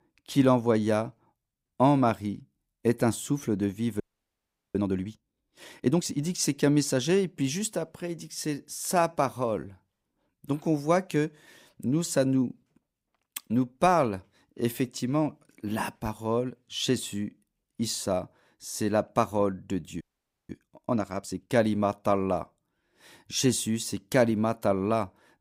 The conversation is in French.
qu'il envoya en Marie est un souffle de vie venant de lui. Et donc il dit que c'est qu'un messager, et puis juste après il dit que c'est sa parole, donc on voit que nous ça nous nous parle effectivement la parole Jésus Issa, c'est la parole de Dieu en arabe c'est kalimat Allah Jésus c'est kalimat Allah